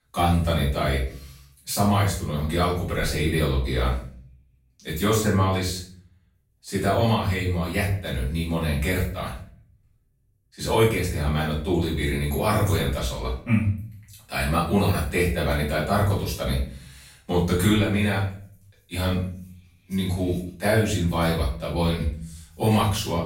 kantani tai samaistunut johonkin alkuperäiseen ideologiaan. Että jos en mä olisi sitä omaa heimoa jättänyt niin moneen kertaan. Siis oikeastihan mä en ole tuuliviiri niin kuin arvojen tasolla. Mm. Tai en mä unohdan tehtäväni tai tarkoitustani. Mutta kyllä, minä ihan niin kuin täysin vaivatta voin omaksua